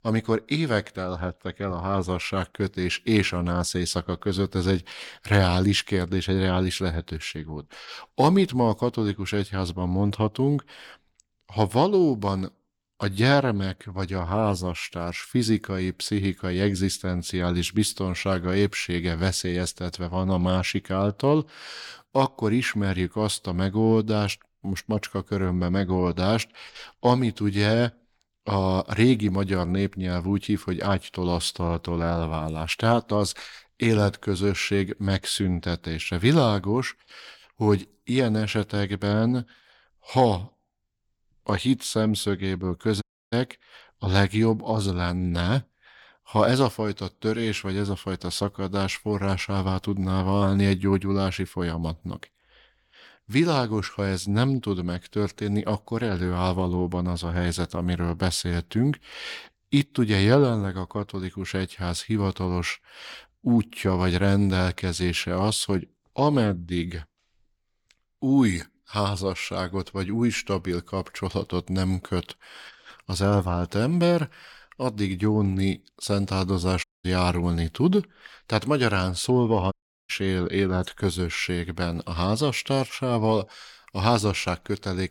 amikor évek telhettek el a házasság kötés és a nászai között, ez egy reális kérdés, egy reális lehetőség volt. Amit ma a katolikus egyházban mondhatunk, ha valóban a gyermek vagy a házastárs fizikai, pszichikai, egzisztenciális biztonsága, épsége veszélyeztetve van a másik által, akkor ismerjük azt a megoldást, most macska körömbe megoldást, amit ugye a régi magyar népnyelv úgy hív, hogy ágytól asztaltól elvállás. Tehát az életközösség megszüntetése. Világos, hogy ilyen esetekben, ha a hit szemszögéből közelítek, a legjobb az lenne, ha ez a fajta törés vagy ez a fajta szakadás forrásává tudná válni egy gyógyulási folyamatnak. Világos, ha ez nem tud megtörténni, akkor előáll valóban az a helyzet, amiről beszéltünk. Itt ugye jelenleg a Katolikus Egyház hivatalos útja vagy rendelkezése az, hogy ameddig új, Házasságot vagy új stabil kapcsolatot nem köt az elvált ember, addig gyóni szentáldozáshoz járulni tud. Tehát magyarán szólva, ha is él élet közösségben a házastársával, a házasság